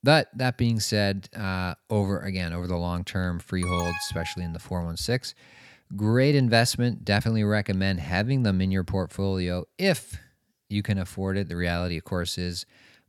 But that being said, uh, over again, over the long term, freehold, especially in the four one six, great investment. Definitely recommend having them in your portfolio if you can afford it. The reality, of course, is